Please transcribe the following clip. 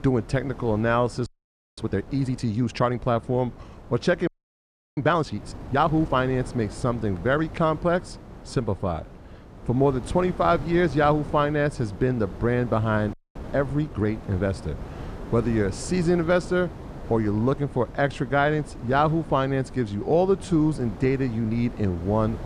doing technical analysis with their easy to use charting platform, or checking balance sheets, Yahoo Finance makes something very complex, simplified. For more than 25 years, Yahoo Finance has been the brand behind every great investor. Whether you're a seasoned investor or you're looking for extra guidance, Yahoo Finance gives you all the tools and data you need in one